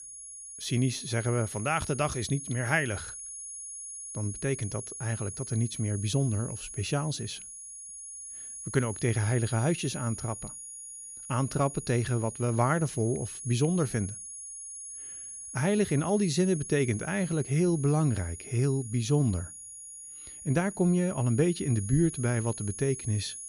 cynisch zeggen we: Vandaag de dag is niet meer heilig. Dan betekent dat eigenlijk dat er niets meer bijzonder of speciaals is. We kunnen ook tegen heilige huisjes aantrappen. Aantrappen tegen wat we waardevol of bijzonder vinden. Heilig in al die zinnen betekent eigenlijk heel belangrijk, heel bijzonder. En daar kom je al een beetje in de buurt bij wat de betekenis